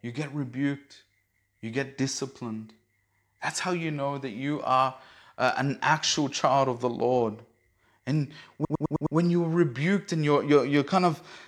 You get rebuked. You get disciplined. That's how you know that you are uh, an actual child of the Lord. And when you're rebuked and you're, you're, you're kind of